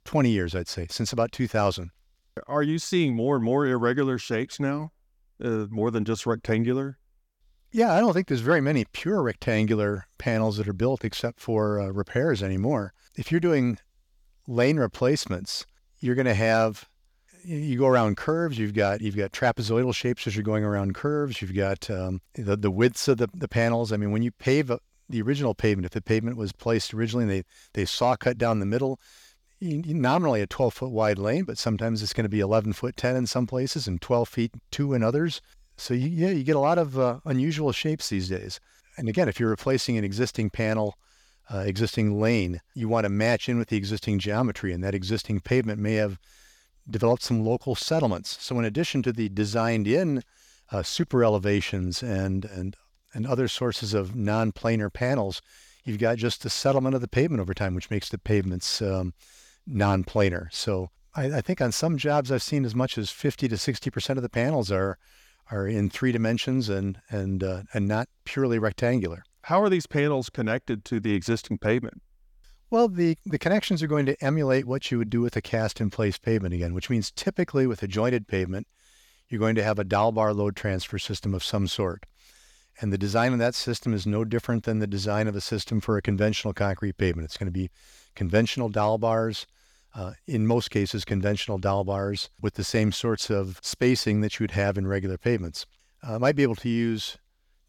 twenty years, I'd say, since about two thousand. Are you seeing more and more irregular shapes now, uh, more than just rectangular? Yeah, I don't think there's very many pure rectangular panels that are built except for uh, repairs anymore. If you're doing lane replacements you're going to have you go around curves you've got you've got trapezoidal shapes as you're going around curves you've got um, the, the widths of the, the panels i mean when you pave the original pavement if the pavement was placed originally and they, they saw cut down the middle you, nominally a 12 foot wide lane but sometimes it's going to be 11 foot 10 in some places and 12 feet 2 in others so you, yeah, you get a lot of uh, unusual shapes these days and again if you're replacing an existing panel uh, existing lane. you want to match in with the existing geometry and that existing pavement may have developed some local settlements. So in addition to the designed in uh, super elevations and and and other sources of non-planar panels, you've got just the settlement of the pavement over time which makes the pavements um, non-planar. So I, I think on some jobs I've seen as much as 50 to sixty percent of the panels are are in three dimensions and and uh, and not purely rectangular. How are these panels connected to the existing pavement? Well, the, the connections are going to emulate what you would do with a cast-in-place pavement again, which means typically with a jointed pavement, you're going to have a dowel bar load transfer system of some sort, and the design of that system is no different than the design of a system for a conventional concrete pavement. It's going to be conventional dowel bars, uh, in most cases conventional dowel bars, with the same sorts of spacing that you would have in regular pavements. I uh, might be able to use...